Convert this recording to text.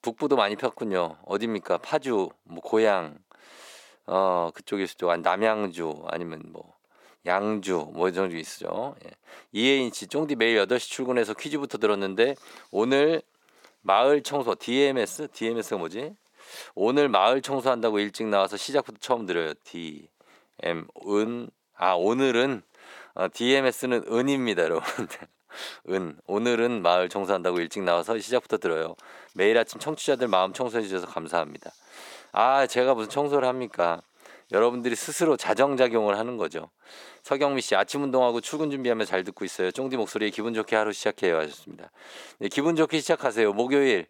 북부도 많이 폈군요. 어딥니까? 파주, 뭐 고향, 어, 그쪽에서, 남양주 아니면 뭐. 양주, 뭐, 이런 종 종류 있으죠. 예. 인씨 쫑디 매일 8시 출근해서 퀴즈부터 들었는데, 오늘, 마을 청소, DMS? DMS가 뭐지? 오늘 마을 청소한다고 일찍 나와서 시작부터 처음 들어요. D, M, 은, 아, 오늘은, 아, DMS는 은입니다, 여러분들. 은, 오늘은 마을 청소한다고 일찍 나와서 시작부터 들어요. 매일 아침 청취자들 마음 청소해주셔서 감사합니다. 아, 제가 무슨 청소를 합니까? 여러분들이 스스로 자정작용을 하는 거죠. 서경미 씨 아침 운동하고 출근 준비하면잘 듣고 있어요. 쫑디 목소리에 기분 좋게 하루 시작해요 하셨습니다. 네, 기분 좋게 시작하세요. 목요일,